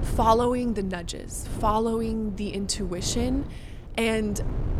following the nudges, following the intuition and